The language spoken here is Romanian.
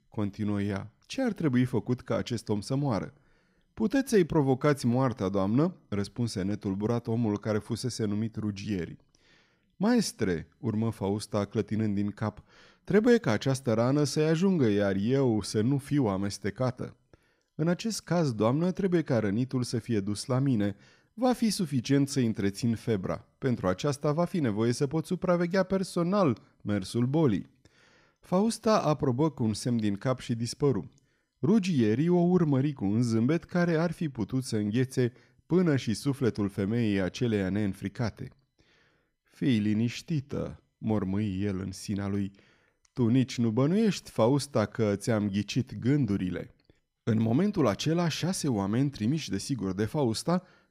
continuă ea, ce ar trebui făcut ca acest om să moară? Puteți să-i provocați moartea, doamnă, răspunse netulburat omul care fusese numit rugierii. Maestre, urmă Fausta clătinând din cap, trebuie ca această rană să-i ajungă, iar eu să nu fiu amestecată. În acest caz, doamnă, trebuie ca rănitul să fie dus la mine. Va fi suficient să întrețin febra. Pentru aceasta va fi nevoie să pot supraveghea personal mersul bolii. Fausta aprobă cu un semn din cap și dispăru. Rugierii o urmări cu un zâmbet care ar fi putut să înghețe până și sufletul femeii aceleia neînfricate. Fii liniștită, mormâi el în sina lui. Tu nici nu bănuiești, Fausta, că ți-am ghicit gândurile. În momentul acela, șase oameni trimiși de sigur de Fausta